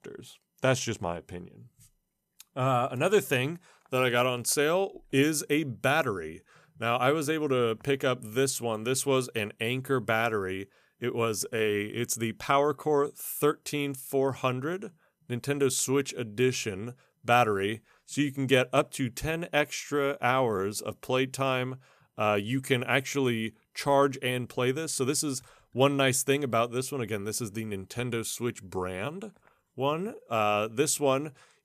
That's just my opinion. Uh, another thing that I got on sale is a battery. Now I was able to pick up this one. This was an Anchor battery. It was a. It's the PowerCore 13400 Nintendo Switch Edition battery. So, you can get up to 10 extra hours of playtime. Uh, you can actually charge and play this. So, this is one nice thing about this one. Again, this is the Nintendo Switch brand one. Uh, this one,